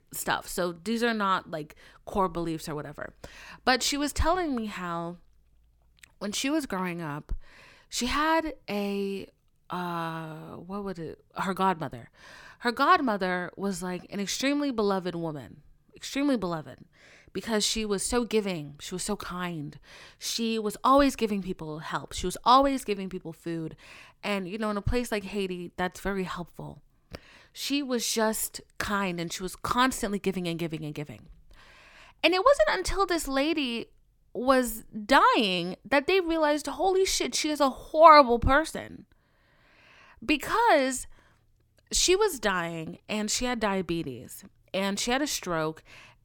stuff. So these are not like core beliefs or whatever. But she was telling me how when she was growing up, she had a, uh, what would it? her Godmother? Her godmother was like an extremely beloved woman, extremely beloved because she was so giving, she was so kind. She was always giving people help. She was always giving people food. And you know, in a place like Haiti, that's very helpful. She was just kind and she was constantly giving and giving and giving. And it wasn't until this lady was dying that they realized, holy shit, she is a horrible person because she was dying and she had diabetes and she had a stroke